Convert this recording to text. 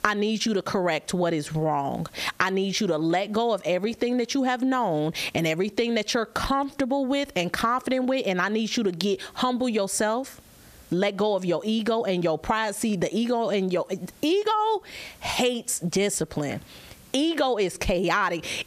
I need you to correct what is wrong. I need you to let go of everything that you have known and everything that you're comfortable with and confident with. And I need you to get humble yourself, let go of your ego and your pride. See, the ego and your ego hates discipline. Ego is chaotic.